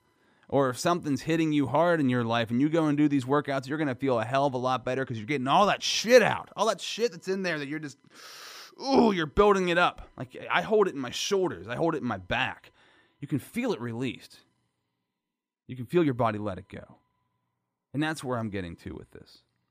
or if something's hitting you hard in your life and you go and do these workouts, you're gonna feel a hell of a lot better because you're getting all that shit out, all that shit that's in there that you're just, ooh, you're building it up. Like I hold it in my shoulders, I hold it in my back. You can feel it released. You can feel your body let it go, and that's where I'm getting to with this.